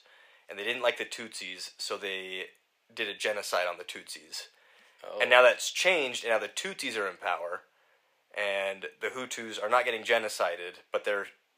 and they didn't like the Tutsis, so they did a genocide on the Tutsis, oh. and now that's changed. And now the Tutsis are in power, and the Hutus are not getting genocided, but they're